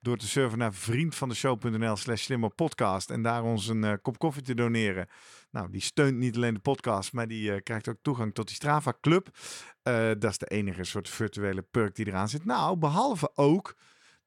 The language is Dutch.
door te surfen naar vriendvandeshow.nl/slash slimmerpodcast en daar ons een uh, kop koffie te doneren. Nou, die steunt niet alleen de podcast, maar die uh, krijgt ook toegang tot die Strava Club. Uh, dat is de enige soort virtuele perk die eraan zit. Nou, behalve ook